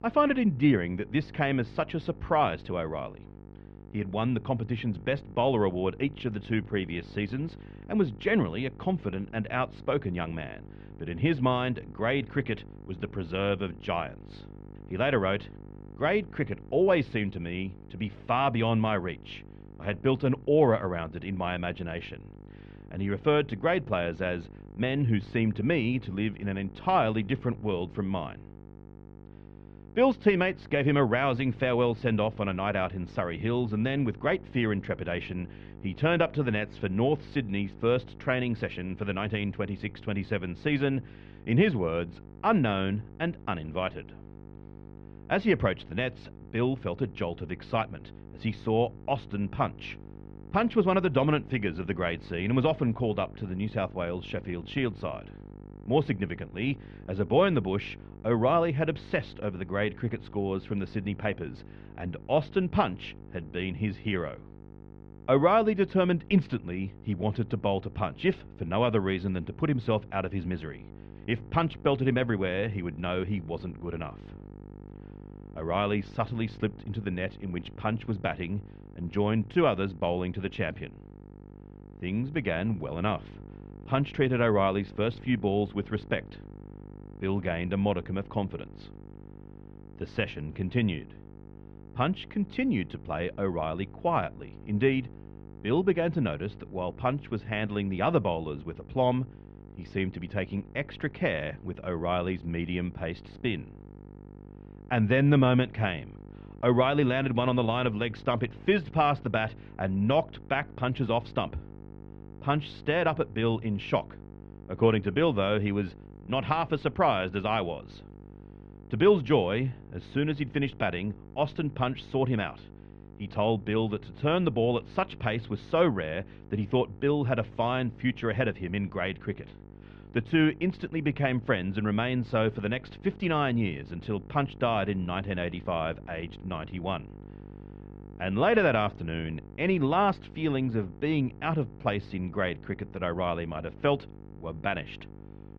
I find it endearing that this came as such a surprise to O'Reilly. He had won the competition's Best Bowler award each of the two previous seasons and was generally a confident and outspoken young man, but in his mind, grade cricket was the preserve of giants. He later wrote Grade cricket always seemed to me to be far beyond my reach. I had built an aura around it in my imagination. And he referred to grade players as men who seemed to me to live in an entirely different world from mine. Bill's teammates gave him a rousing farewell send off on a night out in Surrey Hills, and then, with great fear and trepidation, he turned up to the nets for North Sydney's first training session for the 1926 27 season, in his words, unknown and uninvited. As he approached the nets, Bill felt a jolt of excitement as he saw Austin Punch. Punch was one of the dominant figures of the grade scene and was often called up to the New South Wales Sheffield Shield side. More significantly, as a boy in the bush, O'Reilly had obsessed over the grade cricket scores from the Sydney papers, and Austin Punch had been his hero. O'Reilly determined instantly he wanted to bowl to Punch, if for no other reason than to put himself out of his misery. If Punch belted him everywhere, he would know he wasn't good enough. O'Reilly subtly slipped into the net in which Punch was batting and joined two others bowling to the champion. Things began well enough. Punch treated O'Reilly's first few balls with respect. Bill gained a modicum of confidence. The session continued. Punch continued to play O'Reilly quietly; indeed, Bill began to notice that while Punch was handling the other bowlers with aplomb, he seemed to be taking extra care with O'Reilly's medium paced spin. And then the moment came. O'Reilly landed one on the line of leg stump. It fizzed past the bat and knocked back Punch's off stump. Punch stared up at Bill in shock. According to Bill, though, he was not half as surprised as I was. To Bill's joy, as soon as he'd finished batting, Austin Punch sought him out. He told Bill that to turn the ball at such pace was so rare that he thought Bill had a fine future ahead of him in grade cricket. The two instantly became friends and remained so for the next 59 years until Punch died in 1985, aged 91. And later that afternoon, any last feelings of being out of place in grade cricket that O'Reilly might have felt were banished.